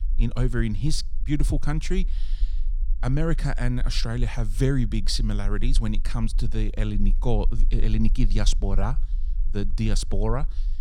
in over in his beautiful country. America and Australia have very big similarities when it comes to the Eliniki diaspora, the diaspora.